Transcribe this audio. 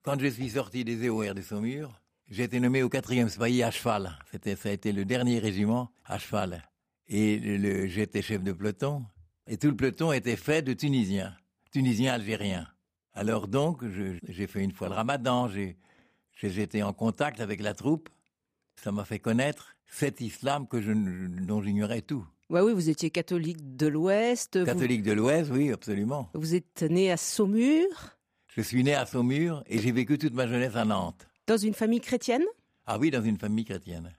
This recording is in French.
Quand je suis sorti des EOR de Saumur, j'ai été nommé au quatrième spahi à cheval. C'était ça a été le dernier régiment à cheval, et le, le j'étais chef de peloton. Et tout le peloton était fait de Tunisiens, Tunisiens, Algériens. Alors donc, je, j'ai fait une fois le Ramadan. J'ai j'étais en contact avec la troupe. Ça m'a fait connaître cet islam que je, dont j'ignorais tout. Oui, oui, vous étiez catholique de l'Ouest. Vous... Catholique de l'Ouest, oui, absolument. Vous êtes né à Saumur Je suis né à Saumur et j'ai vécu toute ma jeunesse à Nantes. Dans une famille chrétienne Ah oui, dans une famille chrétienne.